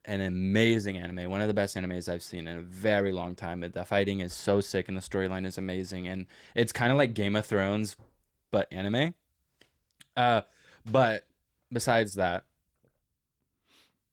an amazing anime, one of the best animes I've seen in a very long time. The fighting is so sick, and the storyline is amazing, and it's kind of like Game of Thrones, but anime. Uh, but besides that,